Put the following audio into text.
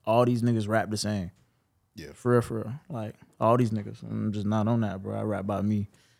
all these niggas rap the same. Yeah, for real, for real. Like, all these niggas. I'm just not on that, bro. I rap about me.